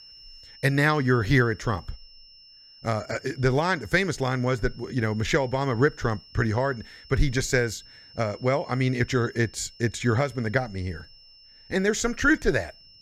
And now you're here at Trump. Uh, the line, the famous line was that, you know, Michelle Obama ripped Trump pretty hard. But he just says, uh, well, I mean, it's your it's it's your husband that got me here. And there's some truth to that.